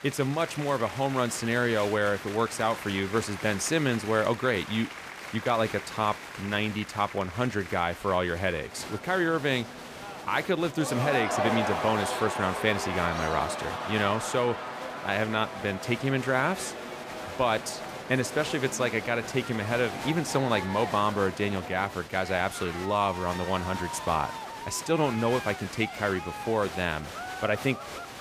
It's a much more of a home run scenario where if it works out for you versus Ben Simmons where oh great you you got like a top 90 top 100 guy for all your headaches. With Kyrie Irving, I could live through some headaches if it means a bonus first round fantasy guy on my roster, you know? So I have not been taking him in drafts, but and especially if it's like I got to take him ahead of even someone like Mo Bomber or Daniel Gafford, guys I absolutely love around the 100 spot. I still don't know if I can take Kyrie before them, but I think